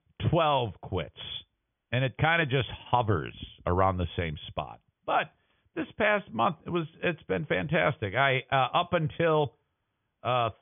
twelve quits, and it kind of just hovers around the same spot. But this past month, it was—it's been fantastic. I uh, up until uh,